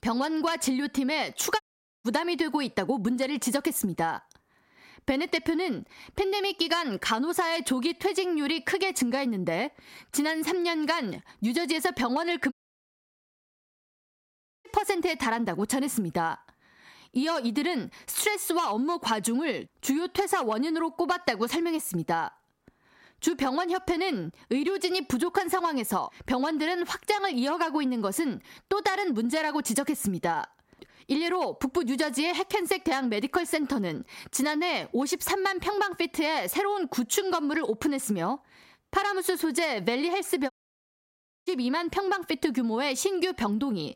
병원과 진료팀에 추가적인 부담이 되고 있다고 문제를 지적했습니다. 베넷 대표는 팬데믹 기간 간호사의 조기 퇴직률이 크게 증가했는데, 지난 3년간 뉴저지에서 병원을 그만둔 30%에 달한다고 전했습니다. 이어 이들은 스트레스와 업무 과중을 주요 퇴사 원인으로 꼽았다고 설명했습니다. 주 병원 협회는 의료진이 부족한 상황에서 병원들은 확장을 이어가고 있는 것은 또 다른 문제라고 지적했습니다. 일례로 북부 뉴저지의 핵켄색 대학 메디컬 센터는 지난해 53만 평방피트의 새로운 구충 건물을 오픈했으며 파라무스 소재 멜리 헬스 병원은 92만 평방피트 규모의 신규 병동이